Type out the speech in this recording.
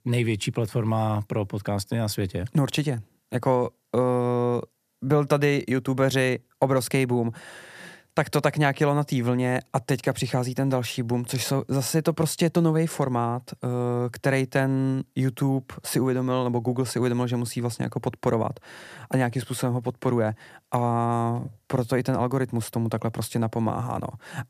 největší platforma pro podcasty na světě. No určitě. Jako uh, byl tady YouTubeři obrovský boom tak to tak nějak jelo na té vlně a teďka přichází ten další boom, což jsou, zase je to prostě je to nový formát, který ten YouTube si uvědomil, nebo Google si uvědomil, že musí vlastně jako podporovat a nějakým způsobem ho podporuje a proto i ten algoritmus tomu takhle prostě napomáhá, no.